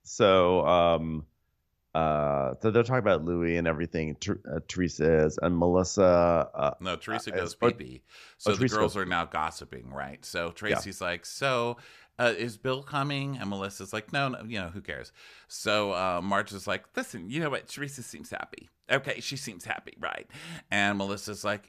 so um uh, so they're talking about Louie and everything. Ter- uh, Teresa is and Melissa. Uh, no, Teresa, uh, goes, or, pee-pee. So oh, Teresa goes pee-pee. So the girls are now gossiping, right? So Tracy's yeah. like, So uh, is Bill coming? And Melissa's like, No, no, you know, who cares? So uh, Marge is like, Listen, you know what? Teresa seems happy. Okay, she seems happy, right? And Melissa's like,